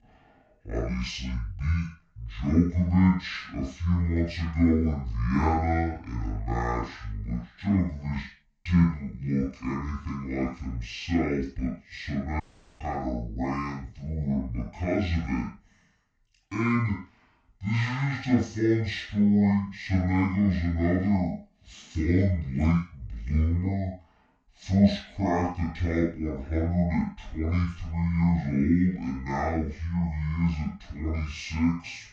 Obviously beat Djokovic a few months ago in Vienna in a match in which Djokovic didn't look anything like himself, but Sonego kind of ran through him because of it. And this is just a fun story. Sonego's another fun late bloomer. First cracked the top 100 at 23 years old, and now here he is at 26,